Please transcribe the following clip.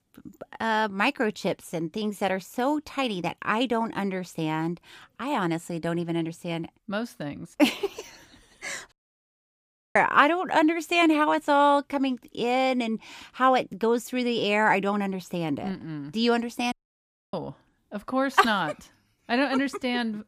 microchips and things that are so tiny that I don't understand. I honestly don't even understand most things. like I don't understand how it's all coming in and how it goes through the air. I don't understand it. Mm-mm. Do you understand of course not. I don't understand